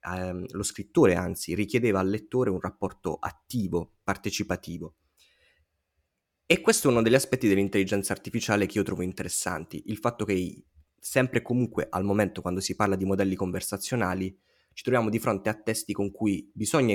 lo scrittore, anzi, richiedeva al lettore un rapporto attivo, partecipativo. E questo è uno degli aspetti dell'intelligenza artificiale che io trovo interessanti. Il fatto che sempre e comunque al momento quando si parla di modelli conversazionali ci troviamo di fronte a testi con cui bisogna